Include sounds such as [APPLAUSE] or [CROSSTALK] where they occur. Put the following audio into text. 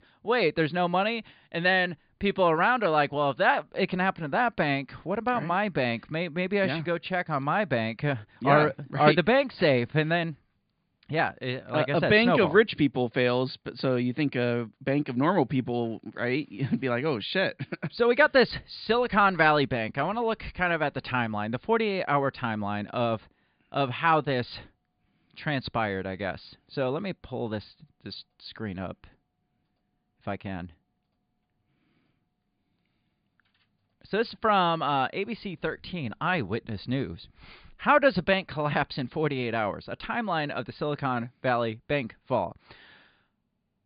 "Wait, there's no money?" And then people around are like, "Well, if that it can happen to that bank, what about right. my bank? May, maybe I yeah. should go check on my bank. Yeah, are right. are the banks safe?" And then yeah, like I a said, bank snowball. of rich people fails, but so you think a bank of normal people, right? You'd be like, "Oh shit!" [LAUGHS] so we got this Silicon Valley bank. I want to look kind of at the timeline, the forty-eight hour timeline of of how this transpired. I guess so. Let me pull this this screen up if I can. So this is from uh, ABC thirteen Eyewitness News. [LAUGHS] How does a bank collapse in 48 hours? A timeline of the Silicon Valley Bank fall.